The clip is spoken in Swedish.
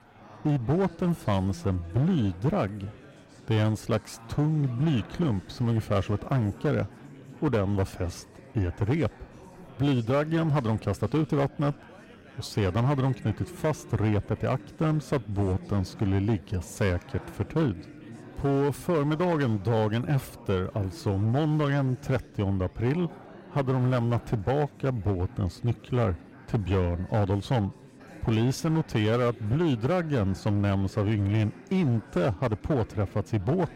I båten fanns en blydragg. Det är en slags tung blyklump som ungefär som ett ankare och den var fäst i ett rep. Blydraggen hade de kastat ut i vattnet och sedan hade de knutit fast repet i akten så att båten skulle ligga säkert förtöjd. På förmiddagen dagen efter, alltså måndagen 30 april, hade de lämnat tillbaka båtens nycklar till Björn Adolfsson. Polisen noterar att blydraggen som nämns av ynglingen inte hade påträffats i